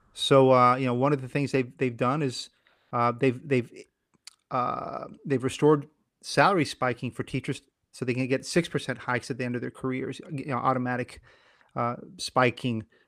so uh, you know one of the things they've they've done is uh, they've they've uh, they've restored salary spiking for teachers so they can get six percent hikes at the end of their careers. You know, automatic uh, spiking,